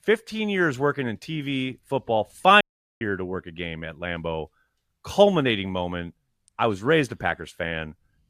Fifteen years working in TV football, finally here to work a game at Lambo. Culminating moment. I was raised a Packers fan